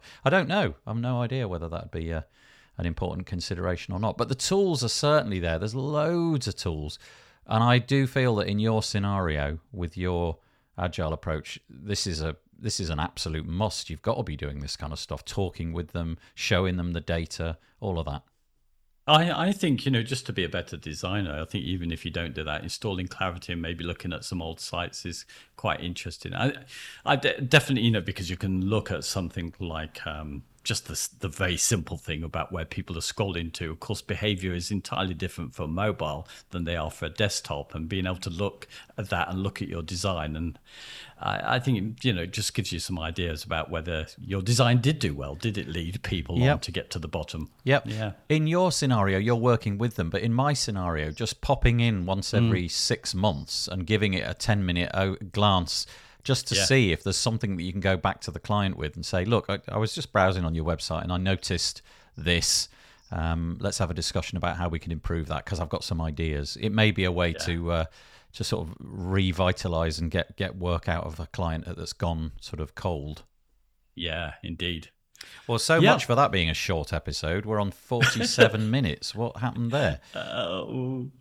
i don't know i've no idea whether that'd be a, an important consideration or not but the tools are certainly there there's loads of tools and i do feel that in your scenario with your agile approach this is a this is an absolute must you've got to be doing this kind of stuff talking with them showing them the data all of that I think, you know, just to be a better designer, I think even if you don't do that, installing Clarity and maybe looking at some old sites is quite interesting. I, I de- definitely, you know, because you can look at something like. Um just the, the very simple thing about where people are scrolling to, of course, behavior is entirely different for mobile than they are for a desktop and being able to look at that and look at your design. And I, I think, it, you know, it just gives you some ideas about whether your design did do well, did it lead people yep. on to get to the bottom? Yep. Yeah. In your scenario, you're working with them, but in my scenario, just popping in once every mm. six months and giving it a 10 minute glance. Just to yeah. see if there's something that you can go back to the client with and say, "Look, I, I was just browsing on your website and I noticed this. Um, let's have a discussion about how we can improve that because I've got some ideas. It may be a way yeah. to uh, to sort of revitalize and get, get work out of a client that's gone sort of cold." Yeah, indeed. Well, so yeah. much for that being a short episode. We're on forty-seven minutes. What happened there?